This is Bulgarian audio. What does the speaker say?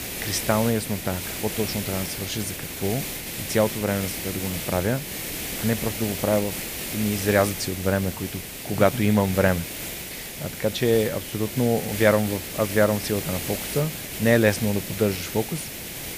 кристална яснота, какво точно трябва да свърши, за какво и цялото време на света да го направя, а не просто да го правя в едни изрязаци от време, които, когато mm-hmm. имам време. А, така че абсолютно вярвам в, аз вярвам в силата на фокуса. Не е лесно да поддържаш фокус,